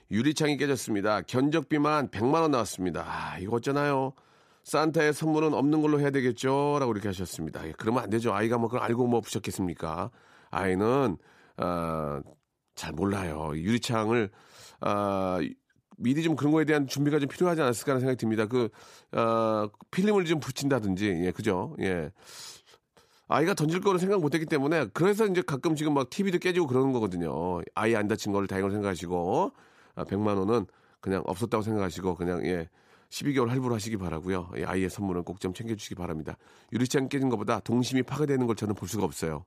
유리창이 깨졌습니다. 견적비만 100만 원 나왔습니다. 아, 이거 어쩌나요? 산타의 선물은 없는 걸로 해야 되겠죠?라고 이렇게 하셨습니다. 그러면 안 되죠. 아이가 뭐그걸 알고 뭐 부셨겠습니까? 아이는 어, 잘 몰라요. 유리창을 아 어, 미디좀 그런 거에 대한 준비가 좀 필요하지 않았을까라는 생각 이 듭니다. 그 어, 필름을 좀 붙인다든지, 예, 그죠, 예. 아이가 던질 거를 생각 못했기 때문에 그래서 이제 가끔 지금 막 TV도 깨지고 그러는 거거든요. 아이 안 다친 거를 다행으로 생각하시고 아, 100만 원은 그냥 없었다고 생각하시고 그냥 예 12개월 할부하시기 로 바라고요. 예, 아이의 선물은 꼭좀 챙겨주시기 바랍니다. 유리창 깨진 것보다 동심이 파괴되는 걸 저는 볼 수가 없어요.